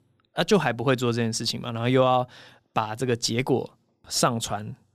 啊就还不会做这件事情嘛，然后又要把这个结果上传